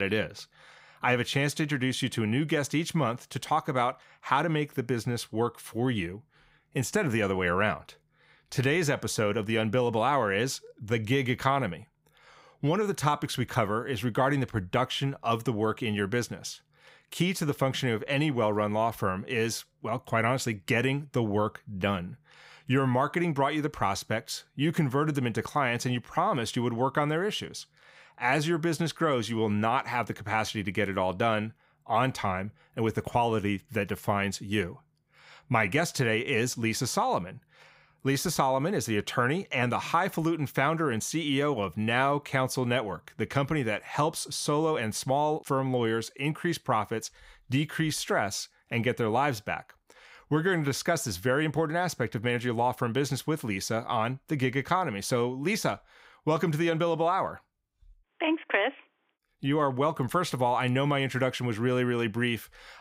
it is. I have a chance to introduce you to a new guest each month to talk about how to make the business work for you instead of the other way around. Today's episode of the Unbillable Hour is The Gig Economy. One of the topics we cover is regarding the production of the work in your business. Key to the functioning of any well run law firm is, well, quite honestly, getting the work done. Your marketing brought you the prospects, you converted them into clients, and you promised you would work on their issues. As your business grows, you will not have the capacity to get it all done on time and with the quality that defines you. My guest today is Lisa Solomon. Lisa Solomon is the attorney and the highfalutin founder and CEO of Now Counsel Network, the company that helps solo and small firm lawyers increase profits, decrease stress, and get their lives back. We're going to discuss this very important aspect of managing a law firm business with Lisa on the gig economy. So, Lisa, welcome to the Unbillable Hour. Thanks, Chris. You are welcome. First of all, I know my introduction was really, really brief.